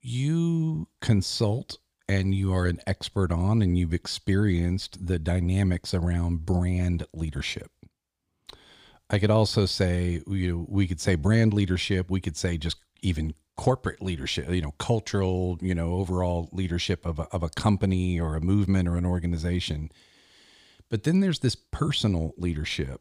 you consult and you are an expert on and you've experienced the dynamics around brand leadership. I could also say you we, we could say brand leadership, we could say just even Corporate leadership, you know, cultural, you know, overall leadership of a, of a company or a movement or an organization. But then there's this personal leadership,